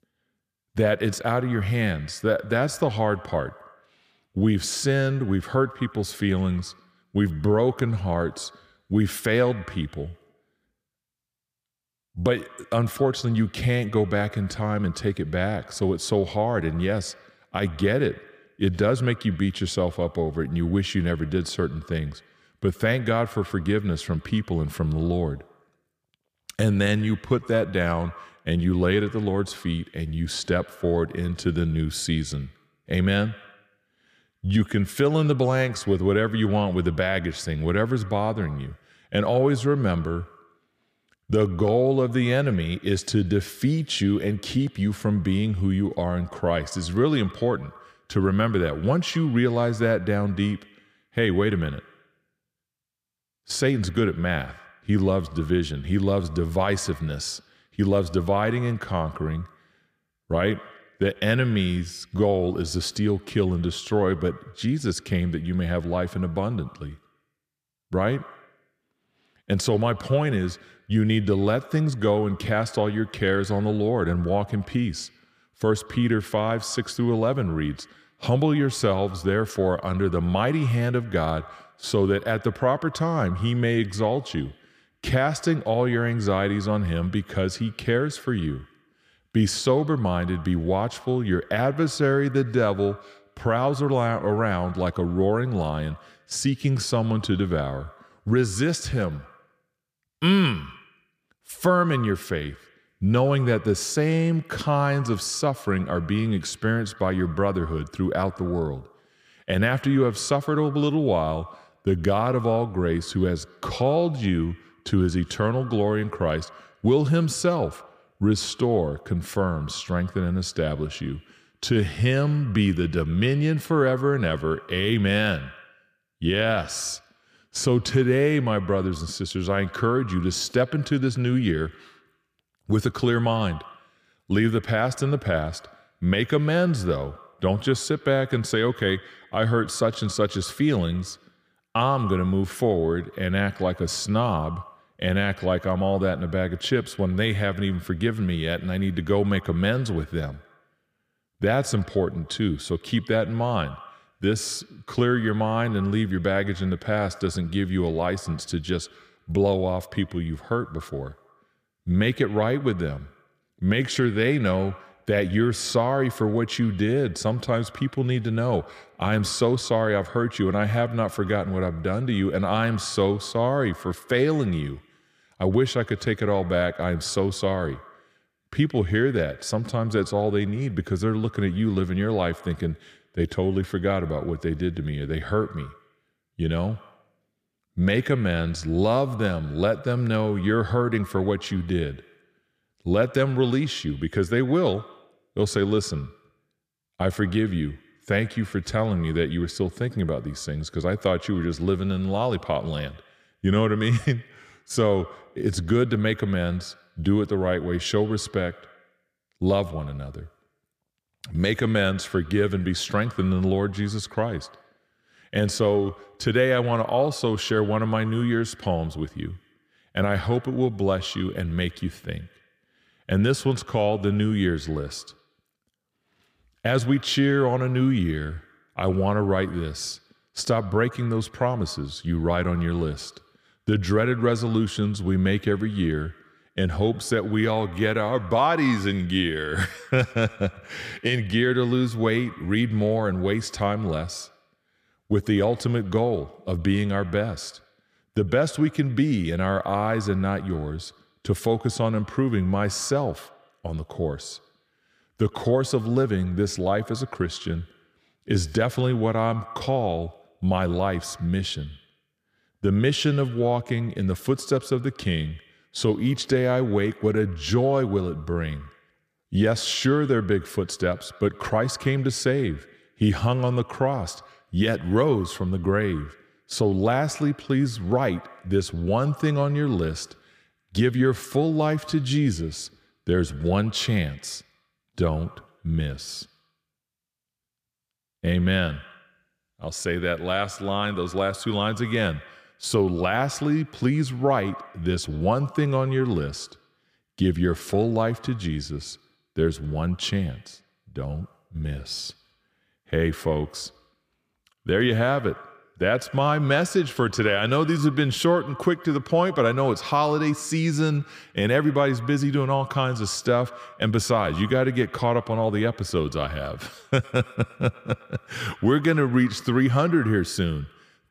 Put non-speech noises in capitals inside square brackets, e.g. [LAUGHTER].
that it's out of your hands that that's the hard part we've sinned we've hurt people's feelings we've broken hearts we've failed people but unfortunately you can't go back in time and take it back so it's so hard and yes i get it it does make you beat yourself up over it and you wish you never did certain things but thank god for forgiveness from people and from the lord and then you put that down and you lay it at the Lord's feet and you step forward into the new season. Amen? You can fill in the blanks with whatever you want with the baggage thing, whatever's bothering you. And always remember the goal of the enemy is to defeat you and keep you from being who you are in Christ. It's really important to remember that. Once you realize that down deep, hey, wait a minute. Satan's good at math. He loves division. He loves divisiveness. He loves dividing and conquering. Right? The enemy's goal is to steal, kill, and destroy, but Jesus came that you may have life and abundantly, right? And so my point is you need to let things go and cast all your cares on the Lord and walk in peace. First Peter five, six through eleven reads: Humble yourselves, therefore, under the mighty hand of God, so that at the proper time he may exalt you. Casting all your anxieties on him because he cares for you. Be sober minded, be watchful. Your adversary, the devil, prowls around like a roaring lion, seeking someone to devour. Resist him. Mm. Firm in your faith, knowing that the same kinds of suffering are being experienced by your brotherhood throughout the world. And after you have suffered a little while, the God of all grace, who has called you to his eternal glory in Christ, will himself restore, confirm, strengthen, and establish you. To him be the dominion forever and ever. Amen. Yes. So today, my brothers and sisters, I encourage you to step into this new year with a clear mind. Leave the past in the past. Make amends, though. Don't just sit back and say, okay, I hurt such and such as feelings. I'm going to move forward and act like a snob and act like I'm all that in a bag of chips when they haven't even forgiven me yet and I need to go make amends with them. That's important too. So keep that in mind. This clear your mind and leave your baggage in the past doesn't give you a license to just blow off people you've hurt before. Make it right with them. Make sure they know. That you're sorry for what you did. Sometimes people need to know, I am so sorry I've hurt you and I have not forgotten what I've done to you. And I am so sorry for failing you. I wish I could take it all back. I am so sorry. People hear that. Sometimes that's all they need because they're looking at you living your life thinking they totally forgot about what they did to me or they hurt me. You know? Make amends. Love them. Let them know you're hurting for what you did. Let them release you because they will. They'll say, Listen, I forgive you. Thank you for telling me that you were still thinking about these things because I thought you were just living in lollipop land. You know what I mean? [LAUGHS] so it's good to make amends, do it the right way, show respect, love one another, make amends, forgive, and be strengthened in the Lord Jesus Christ. And so today I want to also share one of my New Year's poems with you, and I hope it will bless you and make you think. And this one's called The New Year's List. As we cheer on a new year, I want to write this. Stop breaking those promises you write on your list. The dreaded resolutions we make every year, in hopes that we all get our bodies in gear. [LAUGHS] in gear to lose weight, read more, and waste time less. With the ultimate goal of being our best. The best we can be in our eyes and not yours. To focus on improving myself on the course. The course of living this life as a Christian is definitely what I am call my life's mission. The mission of walking in the footsteps of the King. So each day I wake, what a joy will it bring! Yes, sure, they're big footsteps, but Christ came to save. He hung on the cross, yet rose from the grave. So lastly, please write this one thing on your list Give your full life to Jesus. There's one chance. Don't miss. Amen. I'll say that last line, those last two lines again. So, lastly, please write this one thing on your list give your full life to Jesus. There's one chance. Don't miss. Hey, folks, there you have it. That's my message for today. I know these have been short and quick to the point, but I know it's holiday season and everybody's busy doing all kinds of stuff. And besides, you got to get caught up on all the episodes I have. [LAUGHS] We're going to reach 300 here soon